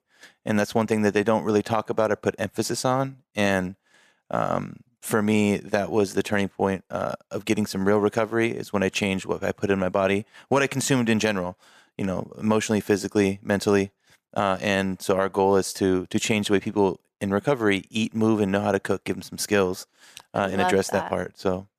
and that's one thing that they don't really talk about or put emphasis on. And um, for me, that was the turning point uh, of getting some real recovery. Is when I changed what I put in my body, what I consumed in general, you know, emotionally, physically, mentally. Uh, and so our goal is to to change the way people in recovery eat, move, and know how to cook. Give them some skills uh, and address that. that part. So